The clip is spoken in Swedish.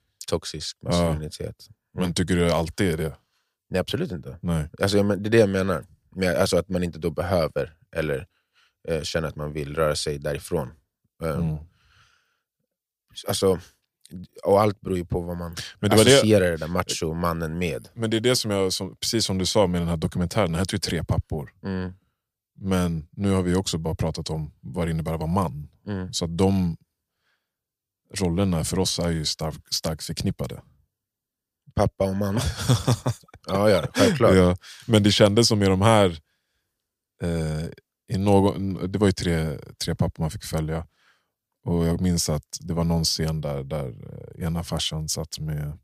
mm. Toxisk maskulinitet. Ja. Mm. Men tycker du det alltid är det? Nej, absolut inte. Nej. Alltså, det är det jag menar. Alltså, att man inte då behöver eller äh, känner att man vill röra sig därifrån. Um, mm. alltså, och allt beror ju på vad man Men det var associerar den där macho-mannen med. Men det är det som jag, som, precis som du sa med den här dokumentären, den heter ju Tre pappor. Mm. Men nu har vi också bara pratat om vad det innebär att vara man. Mm. Så att de... Rollerna för oss är ju stark, starkt förknippade. Pappa och man Ja, ja. ja Men det kändes som i de här... Eh, i någon, det var ju tre, tre pappor man fick följa. och Jag minns att det var någon scen där, där ena farsan satt med